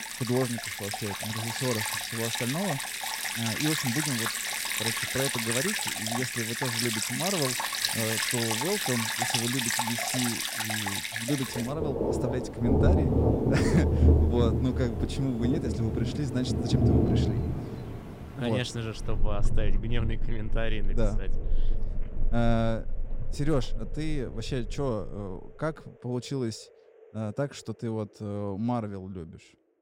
художников вообще, там, режиссеров и всего остального. Э, и, в общем, будем вот, короче, про это говорить. И если вы тоже любите Marvel, э, то welcome. Если вы любите DC и не любите Marvel, оставляйте комментарии, вот, ну как бы, почему вы нет? Если вы пришли, значит, зачем-то вы пришли. Конечно же, чтобы оставить гневные комментарии и написать, Сереж, а ты вообще что, как получилось так, что ты вот Марвел любишь?